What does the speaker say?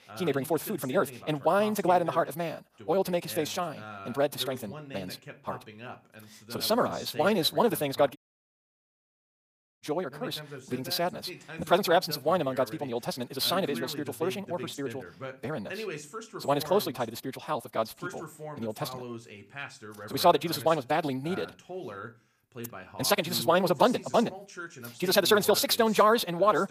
he may bring forth food from the earth, and wine to gladden the heart of man, oil to make his face shine. And bread to strengthen man's heart. So, to summarize, wine is one of the things God gives joy or curse leading to sadness. And the presence or absence of wine among God's people in the Old Testament is a sign of Israel's spiritual flourishing or her spiritual barrenness. So, wine is closely tied to the spiritual health of God's people in the Old Testament. So we saw that Jesus' wine was badly needed. And second, Jesus' wine was abundant, abundant. Jesus had the servants fill six stone jars and water